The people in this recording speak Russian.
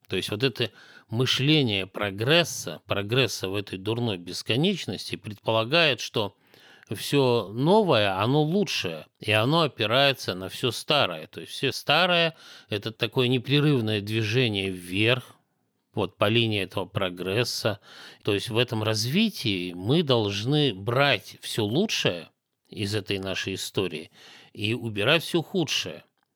То есть вот это мышление прогресса, прогресса в этой дурной бесконечности предполагает, что все новое, оно лучшее, и оно опирается на все старое. То есть все старое ⁇ это такое непрерывное движение вверх, вот по линии этого прогресса. То есть в этом развитии мы должны брать все лучшее из этой нашей истории и убирать все худшее.